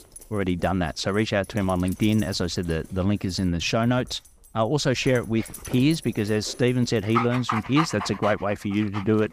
already done that. So, reach out to him on LinkedIn. As I said, the, the link is in the show notes. I'll also share it with peers because as Stephen said, he learns from peers. That's a great way for you to do it.